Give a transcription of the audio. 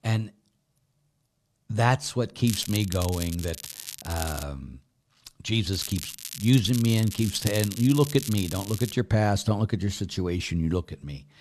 And that's what keeps me going that um, jesus keeps using me and keeps saying you look at me don't look at your past don't look at your situation you look at me